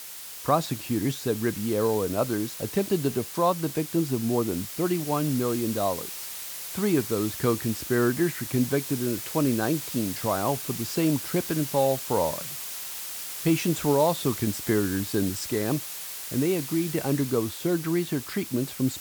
Prosecutors said Ribeiro and others attempted to defraud the victims of more than $31 million. Three of those co conspirators were convicted in a 2019 trial for the same trip and fall fraud. Patients were also conspirators in the scam, and they agreed to undergo surgeries or treatments from